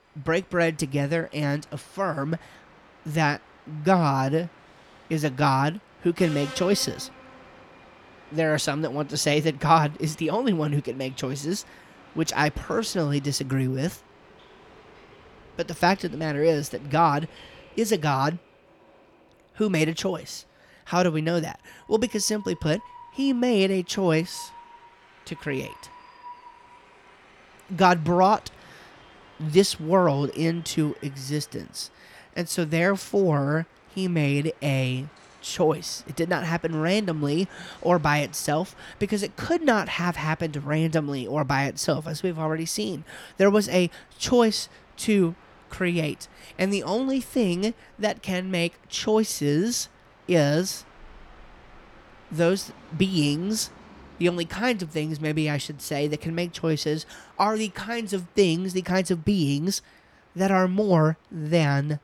break bread together and affirm that God is a God who can make choices. There are some that want to say that God is the only one who can make choices, which I personally disagree with. But the fact of the matter is that God is a god who made a choice. How do we know that? Well, because simply put, he made a choice to create. God brought this world into existence. And so therefore, he made a Choice. It did not happen randomly or by itself because it could not have happened randomly or by itself, as we've already seen. There was a choice to create. And the only thing that can make choices is those beings, the only kinds of things, maybe I should say, that can make choices are the kinds of things, the kinds of beings that are more than